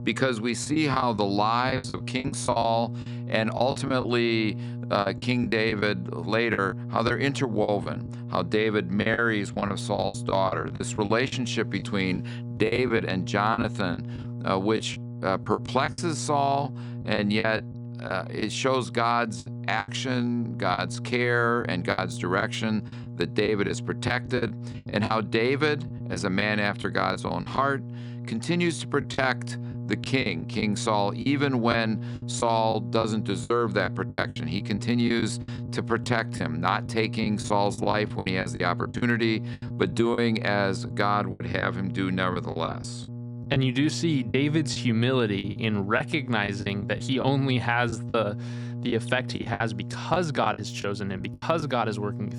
because we see how the lives of King Saul and ultimately uh, King David later, how they're interwoven, how David marries one of Saul's daughter, this relationship between David and Jonathan uh, which uh, perplexes Saul and yet, uh, it shows God's action, God's care, and God's direction that David is protected, and how David, as a man after God's own heart, continues to protect the king, King Saul, even when Saul doesn't deserve that protection. He continues to protect him, not taking Saul's life when he has the opportunity, but doing as God would have him do nevertheless. And you do see David's humility in recognizing that he only has the, the effect he has because God has chosen him because God is working